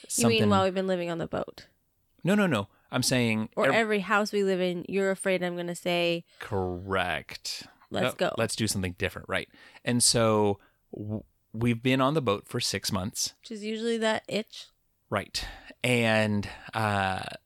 something. You mean while we've been living on the boat? No, no, no. I'm saying, or every, every house we live in, you're afraid I'm going to say. Correct. Let's no, go. Let's do something different, right? And so w- we've been on the boat for six months, which is usually that itch, right? And uh,